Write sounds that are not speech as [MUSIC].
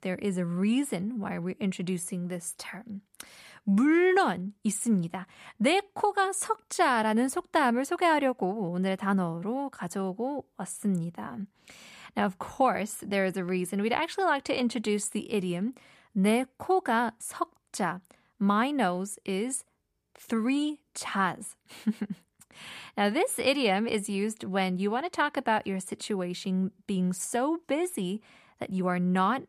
there is a reason why we're introducing this term 물론 있습니다 내 코가 석자라는 속담을 소개하려고 오늘의 단어로 가져오고 왔습니다 now of course there is a reason we'd actually like to introduce the idiom 내 코가 석자 my nose is three 자s [LAUGHS] Now this idiom is used when you want to talk about your situation being so busy that you are not